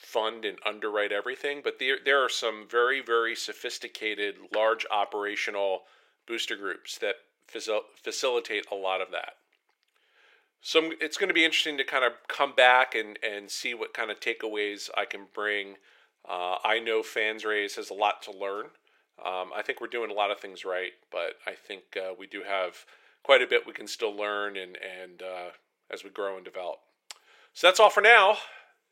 fund and underwrite everything but there, there are some very very sophisticated large operational booster groups that facilitate a lot of that so it's going to be interesting to kind of come back and and see what kind of takeaways i can bring uh, i know fans raise, has a lot to learn um, i think we're doing a lot of things right but i think uh, we do have Quite a bit we can still learn, and and uh, as we grow and develop. So that's all for now.